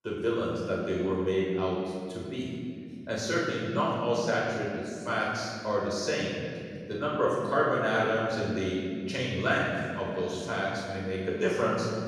the villains that they were made out to be and certainly not all saturated fats are the same the number of carbon atoms in the chain length of those fats may make a difference